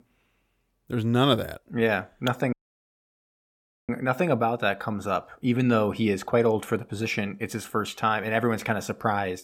there's none of that yeah nothing nothing about that comes up even though he is quite old for the position it's his first time and everyone's kind of